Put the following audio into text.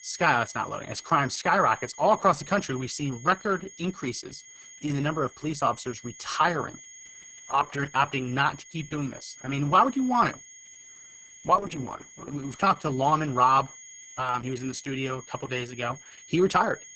sky. It's not loading as crime skyrockets all across the country. We've seen record increases in the number of police officers retiring, opting opting not to keep doing this. I mean, why would you want to? Why would you want to? We've talked to Lawman Rob. Um, he was in the studio a couple of days ago. He retired.